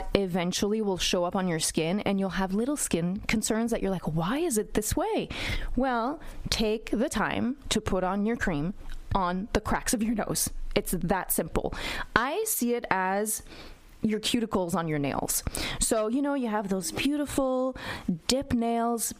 eventually will show up on your skin and you'll have little skin concerns that you're like, why is it this way? Well, take the time to put on your cream on the cracks of your nose. It's that simple. I see it as your cuticles on your nails so you know you have those beautiful dip nails